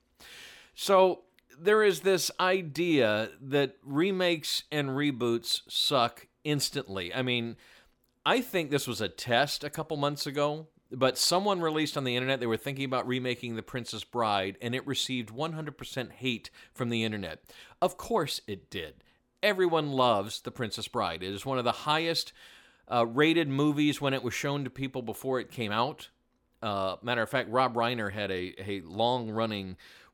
So there is this idea that remakes and reboots suck instantly. I mean, I think this was a test a couple months ago. But someone released on the internet, they were thinking about remaking The Princess Bride, and it received 100% hate from the internet. Of course, it did. Everyone loves The Princess Bride. It is one of the highest uh, rated movies when it was shown to people before it came out. Uh, matter of fact, Rob Reiner had a, a long running